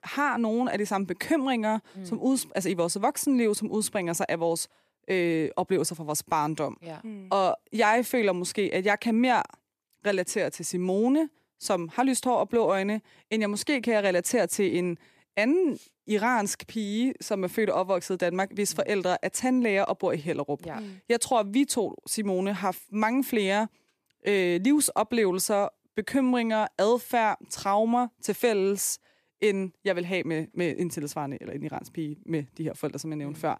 har nogle af de samme bekymringer, mm. som altså i vores voksenliv, som udspringer sig af vores øh, oplevelser fra vores barndom. Ja. Mm. Og jeg føler måske, at jeg kan mere relatere til Simone, som har lyst hår og blå øjne, end jeg måske kan relatere til en anden iransk pige, som er født og opvokset i Danmark, hvis forældre er tandlæger og bor i Hellerup. Ja. Jeg tror, at vi to, Simone, har haft mange flere øh, livsoplevelser, bekymringer, adfærd, traumer til fælles, end jeg vil have med, en tilsvarende eller en iransk pige med de her forældre, som jeg nævnte ja. før.